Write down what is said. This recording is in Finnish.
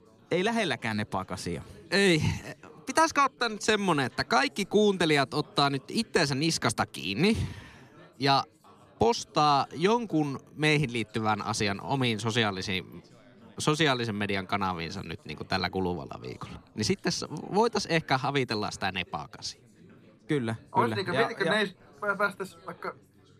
Ei lähelläkään ne pakasia. Ei. Pitäisi kautta nyt semmoinen, että kaikki kuuntelijat ottaa nyt itseensä niskasta kiinni ja postaa jonkun meihin liittyvän asian omiin sosiaalisiin, sosiaalisen median kanaviinsa nyt niin tällä kuluvalla viikolla. Niin sitten voitaisiin ehkä havitella sitä nepaakasi. Kyllä, kyllä. Ohtikö, vai